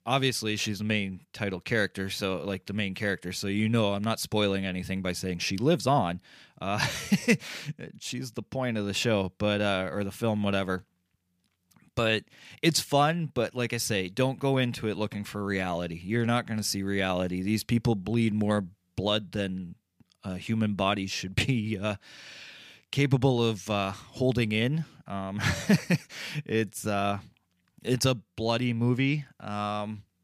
obviously she's the main title character so like the main character so you know i'm not spoiling anything by saying she lives on uh, she's the point of the show but uh, or the film whatever but it's fun but like i say don't go into it looking for reality you're not going to see reality these people bleed more blood than a human body should be uh, capable of uh, holding in. Um, it's uh, it's a bloody movie. Um,